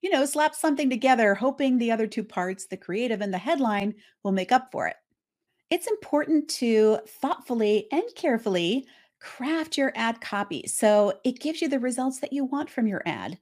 You know, slap something together, hoping the other two parts, the creative and the headline, will make up for it. It's important to thoughtfully and carefully craft your ad copy so it gives you the results that you want from your ad.